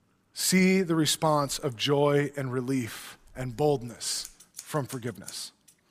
See the response of joy and relief and boldness from forgiveness.